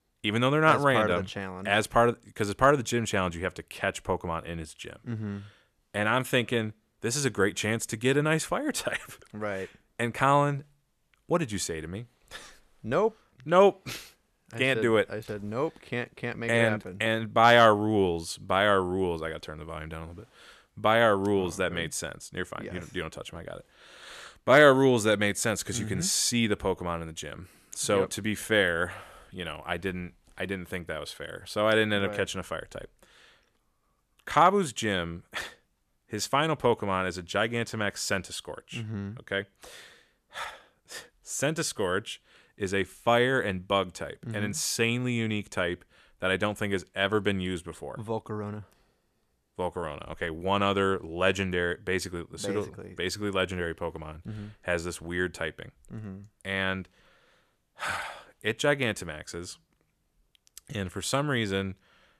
Even though they're not as random, part the challenge. as part of because as part of the gym challenge, you have to catch Pokemon in his gym. Mm-hmm. And I'm thinking this is a great chance to get a nice Fire type, right? And Colin, what did you say to me? Nope, nope, I can't said, do it. I said nope, can't can't make and, it happen. And by our rules, by our rules, I got to turn the volume down a little bit. By our rules, oh, that man. made sense. You're fine. Yes. You, don't, you don't touch them. I got it. By our rules, that made sense because mm-hmm. you can see the Pokemon in the gym. So yep. to be fair you know i didn't i didn't think that was fair so i didn't end up right. catching a fire type kabu's gym his final pokemon is a gigantamax tentacorch mm-hmm. okay Centiscorch is a fire and bug type mm-hmm. an insanely unique type that i don't think has ever been used before volcarona volcarona okay one other legendary basically basically, basically legendary pokemon mm-hmm. has this weird typing mm-hmm. and It Gigantamaxes. And for some reason,